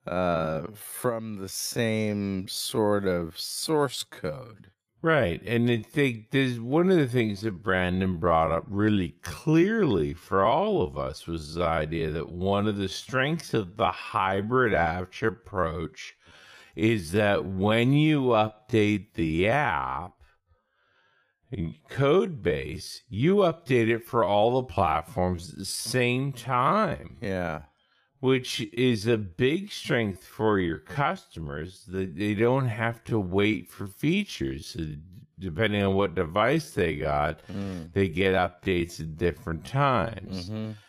from the same sort of source code. Right. And I think one of the things that Brandon brought up really clearly for all of us was the idea that one of the strengths of the hybrid app approach is that when you update the app and code base, you update it for all the platforms at the same time. Yeah. Which is a big strength for your customers that they don't have to wait for features. So depending on what device they got, mm. they get updates at different times. Mm-hmm.